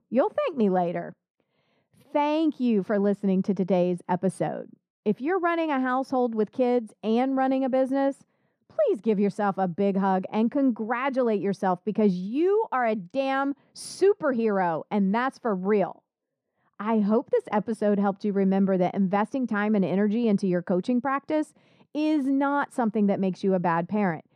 You'll thank me later. Thank you for listening to today's episode. If you're running a household with kids and running a business, please give yourself a big hug and congratulate yourself because you are a damn superhero, and that's for real. I hope this episode helped you remember that investing time and energy into your coaching practice is not something that makes you a bad parent.